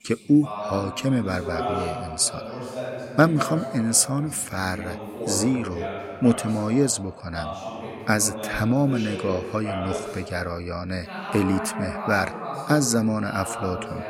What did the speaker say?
که او حاکم بر بقیه انسان ها من میخوام انسان فر زیر متمایز بکنم از تمام نگاه های نخبگرایانه الیت محور از زمان افلاتون